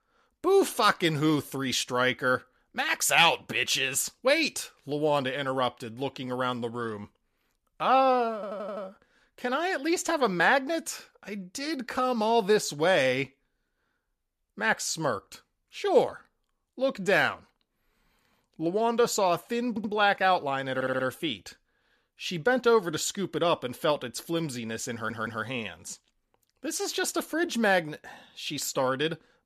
boo fucking who, three striker. max out, bitches." "wait," lawanda interrupted, looking around the room. "uh, can i at least have a magnet? i did come all this way." Max smirked. Sure. Look down. LaWanda saw a thin black outline at her feet. She bent over to scoop it up and felt its flimsiness in her hands. This is just a fridge magnet. She started,